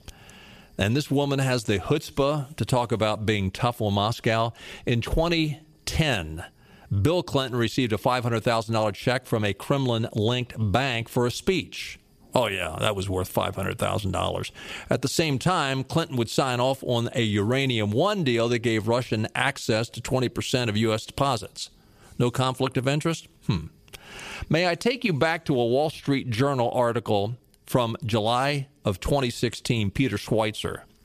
And this woman has the chutzpah to talk about being tough on Moscow. In 2010, Bill Clinton received a $500,000 check from a Kremlin linked bank for a speech. Oh, yeah, that was worth $500,000. At the same time, Clinton would sign off on a uranium one deal that gave Russian access to 20% of U.S. deposits. No conflict of interest? Hmm. May I take you back to a Wall Street Journal article from July of 2016? Peter Schweitzer.